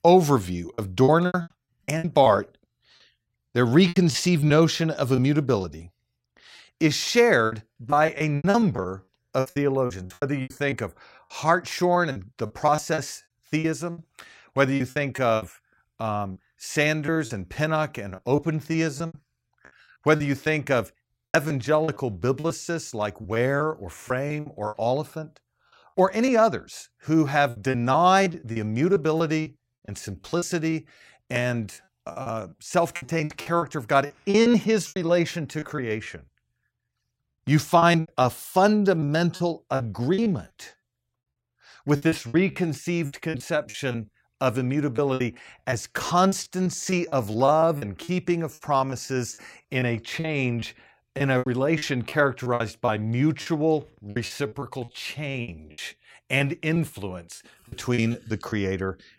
overview of Dorner and Bart, their reconceived notion of immutability. Is shared by a number of theologians, whether you think of Hartshorne and the process theism, whether you think of um, Sanders and Pinnock and open theism, whether you think of evangelical biblicists like Ware or Frame or Oliphant, or any others who have denied the immutability and simplicity and uh, self contained character of God in his relation to creation. You find a fundamental agreement with this reconceived conception of immutability as constancy of love and keeping of promises in a change, in a relation characterized by mutual reciprocal change and influence between the Creator